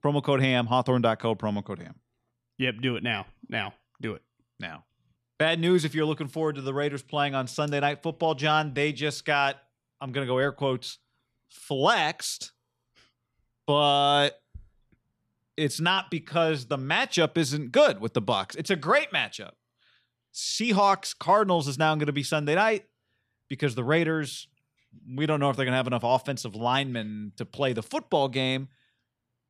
code HAM, hawthorne.co, promo code HAM. Yep, do it now. Now, do it now. Bad news if you're looking forward to the Raiders playing on Sunday Night Football, John, they just got, I'm going to go air quotes, flexed, but. It's not because the matchup isn't good with the Bucks. It's a great matchup. Seahawks Cardinals is now going to be Sunday night because the Raiders, we don't know if they're going to have enough offensive linemen to play the football game